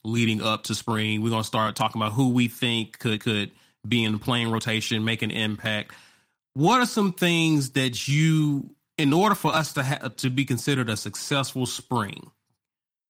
leading up to spring. We're going to start talking about who we think could could be in the playing rotation, make an impact. What are some things that you, in order for us to ha- to be considered a successful spring,